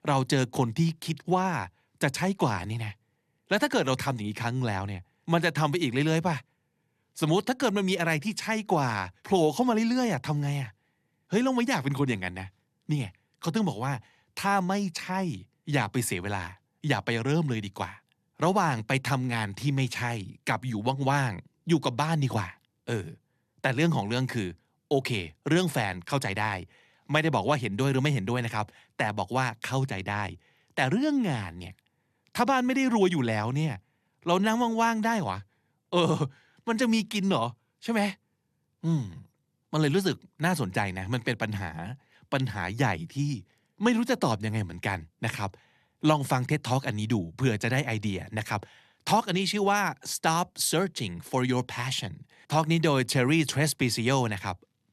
เราเจอคนที่คิดว่าจะใช่กว่านี่นะแล้วถ้าเกิดเราทําอย่างนี้ครั้งแล้วเนี่ยมันจะทําไปอีกเรย่อยปะสมมติถ้าเกิดมันมีอะไรที่ใช่กว่าโผล่เข้ามาเรื่อยๆอะทำไงอะเฮ้ยเราไม่อยากเป็นคนอย่างนั้นนะเนี่ยเขาต้องบอกว่าถ้าไม่ใช่อย่าไปเสียเวลาอย่าไปเริ่มเลยดีกว่าระหว่างไปทํางานที่ไม่ใช่กับอยู่ว่างๆอยู่กับบ้านดีกว่าเออแต่เรื่องของเรื่องคือโอเคเรื่องแฟนเข้าใจได้ไม่ได้บอกว่าเห็นด้วยหรือไม่เห็นด้วยนะครับแต่บอกว่าเข้าใจได้แต่เรื่องงานเนี่ยถ้าบ้านไม่ได้รวยอยู่แล้วเนี่ยเรานั่งว่างๆได้หรอเออมันจะมีกินหรอใช่ไหมอืมมันเลยรู้สึกน่าสนใจนะมันเป็นปัญหาปัญหาใหญ่ที่ไม่รู้จะตอบอยังไงเหมือนกันนะครับลองฟังเท็ตท็อกอันนี้ดูเพื่อจะได้ไอเดียนะครับท็อกอันนี้ชื่อว่า stop searching for your passion ท็อกนี้โดย c h e r r y t r e s ัสปนะครับ